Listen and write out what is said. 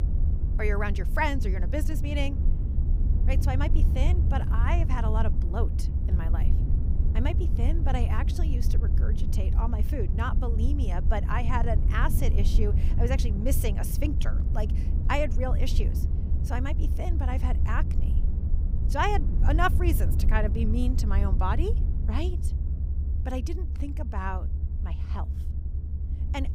Or you're around your friends or you're in a business meeting. Right? So I might be thin, but I have had a lot of bloat in my life. I might be thin, but I actually used to regurgitate all my food, not bulimia, but I had an acid issue. I was actually missing a sphincter. Like I had real issues. So I might be thin, but I've had acne. So I had enough reasons to kind of be mean to my own body, right? But I didn't think about my health. And